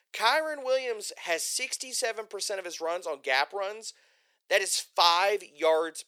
Kyron Williams has 67% of his runs on gap runs. That is five yards